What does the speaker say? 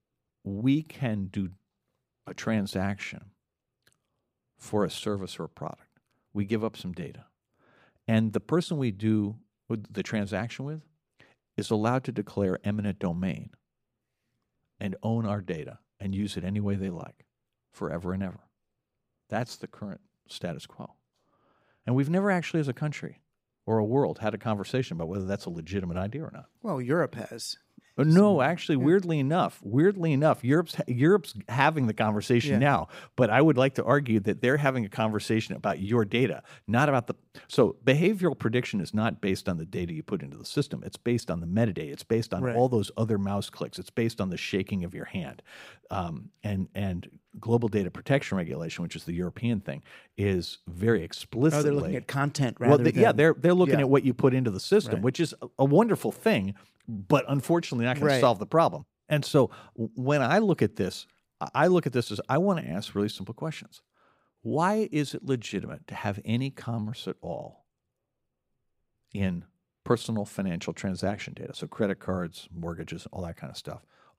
We can do a transaction for a service or a product. We give up some data. And the person we do the transaction with is allowed to declare eminent domain and own our data and use it any way they like forever and ever. That's the current status quo. And we've never actually, as a country or a world, had a conversation about whether that's a legitimate idea or not. Well, Europe has. So, no actually yeah. weirdly enough weirdly enough europe's europe's having the conversation yeah. now but i would like to argue that they're having a conversation about your data not about the so behavioral prediction is not based on the data you put into the system it's based on the metadata it's based on right. all those other mouse clicks it's based on the shaking of your hand um and and global data protection regulation which is the european thing is very explicitly oh, they're looking at content rather well, the, than Well yeah they're they're looking yeah. at what you put into the system right. which is a, a wonderful thing but unfortunately, not going right. to solve the problem. And so when I look at this, I look at this as I want to ask really simple questions. Why is it legitimate to have any commerce at all in personal financial transaction data? So credit cards, mortgages, all that kind of stuff,